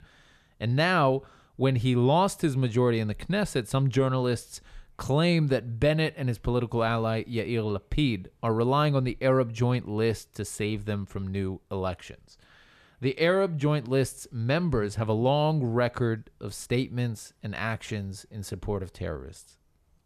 And now, when he lost his majority in the knesset some journalists claim that bennett and his political ally ya'ir lapid are relying on the arab joint list to save them from new elections the arab joint lists members have a long record of statements and actions in support of terrorists